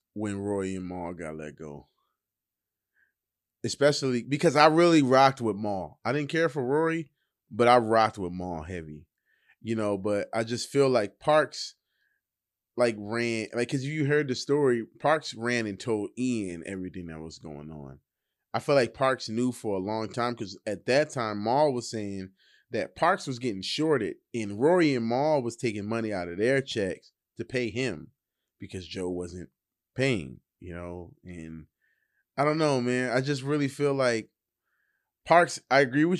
when Rory and Maul got let go, especially because I really rocked with Maul. I didn't care for Rory, but I rocked with Maul heavy, you know. But I just feel like Parks. Like, ran like because you heard the story. Parks ran and told Ian everything that was going on. I feel like Parks knew for a long time because at that time, Maul was saying that Parks was getting shorted and Rory and Maul was taking money out of their checks to pay him because Joe wasn't paying, you know. And I don't know, man. I just really feel like Parks, I agree